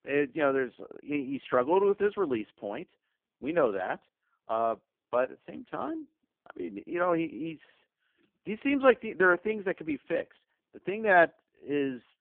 it, you know, there's he, he struggled with his release point. We know that. Uh, but at the same time, I mean, you know, he, he's these seems like the, there are things that could be fixed. The thing that is